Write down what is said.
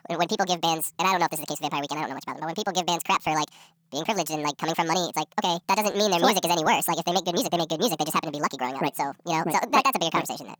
when people give bands and I don't know if this is the case with Vampire Weekend, I don't know much about them. But when people give bands crap for like being privileged and like coming from money, it's like okay, that doesn't mean their so music what? is any worse. Like if they make good music, they make good music. They just happen to be lucky growing up. Right. So you know. Right. So that, right. that's a bigger conversation right.